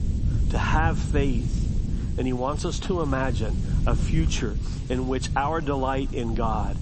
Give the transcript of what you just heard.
to have faith, and he wants us to imagine a future in which our delight in God